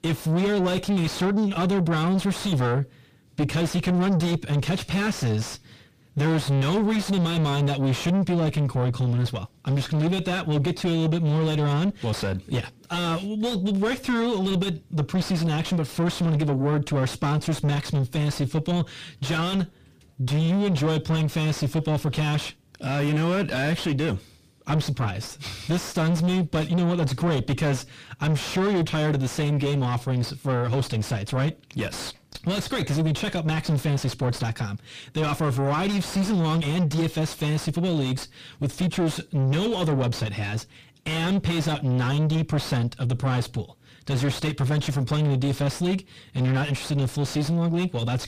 if we are liking a certain other Browns receiver because he can run deep and catch passes there is no reason in my mind that we shouldn't be liking Corey Coleman as well. I'm just going to leave it at that. We'll get to it a little bit more later on. Well said. Yeah. Uh, we'll, we'll break through a little bit the preseason action, but first, I want to give a word to our sponsors, Maximum Fantasy Football. John, do you enjoy playing fantasy football for cash? Uh, you know what? I actually do. I'm surprised. This stuns me, but you know what? That's great because I'm sure you're tired of the same game offerings for hosting sites, right? Yes. Well, that's great because you can check out MaximumFantasySports.com. They offer a variety of season long and DFS fantasy football leagues with features no other website has. Am pays out 90% of the prize pool. Does your state prevent you from playing in a DFS league and you're not interested in a full season long league? Well, that's